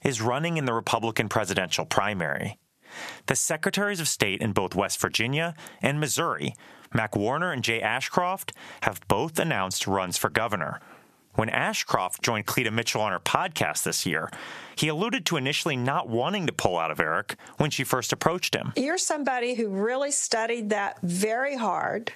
is running in the Republican presidential primary. The secretaries of state in both West Virginia and Missouri, Mack Warner and Jay Ashcroft, have both announced runs for governor. When Ashcroft joined Cleta Mitchell on her podcast this year, he alluded to initially not wanting to pull out of Eric. When she first approached him, you're somebody who really studied that very hard,